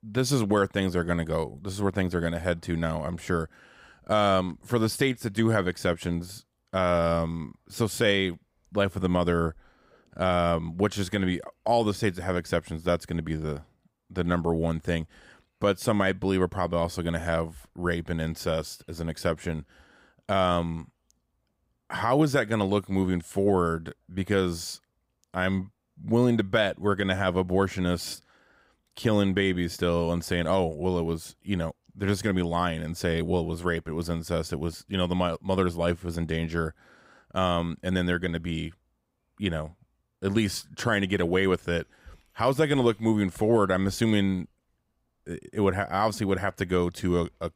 this is where things are going to go this is where things are going to head to now i'm sure um, for the states that do have exceptions um, so say life of the mother um, which is going to be all the states that have exceptions that's going to be the, the number one thing but some i believe are probably also going to have rape and incest as an exception um, how is that going to look moving forward because i'm willing to bet we're going to have abortionists killing babies still and saying oh well it was you know they're just going to be lying and say well it was rape it was incest it was you know the mother's life was in danger um and then they're going to be you know at least trying to get away with it how is that going to look moving forward i'm assuming it would ha- obviously would have to go to a